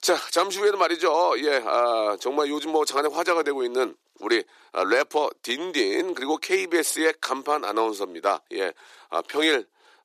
자, 잠시 후에는 말이죠. 예, 아, 정말 요즘 뭐장난의 화자가 되고 있는 우리 래퍼 딘딘 그리고 KBS의 간판 아나운서입니다. 예, 아, 평일.